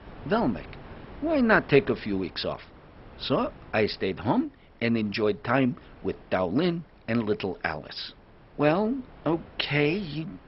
Velmec, why not take a few weeks off? So I stayed home and enjoyed time with Dowlin and little Alice. Well, okay, you